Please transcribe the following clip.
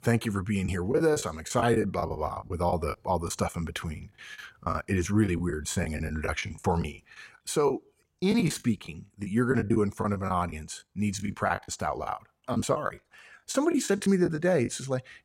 Thank you for being here with us. I'm excited, blah, blah, blah, with all the, all the stuff in between. Uh, it is really weird saying an introduction for me. So, any speaking that you're going to do in front of an audience needs to be practiced out loud. I'm sorry. Somebody said to me the other day, it's just like